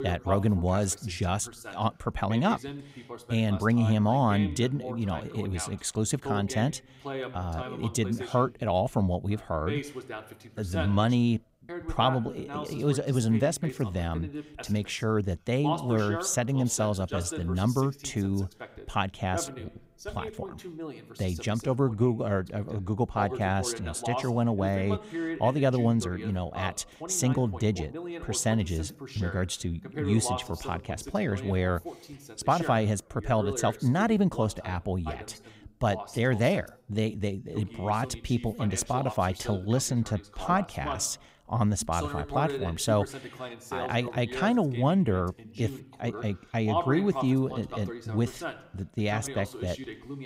that Rogan was just uh, propelling up and bringing him on didn't you know, it, it was exclusive content. Uh, it, it didn't hurt at all from what we've heard the money probably it, it was it was an investment for them to make sure that they were setting themselves up as the number two podcast platform. They jumped over Google or a Google podcast, you know Stitcher went away. All the other ones are you know at single digit percentages in regards to usage for podcast players where Spotify has propelled itself, not even close to Apple yet, but they're there. they they, they brought people into Spotify to listen to podcasts on the Spotify platform. So I, I kind of wonder if I, I, I agree with you with the aspect that,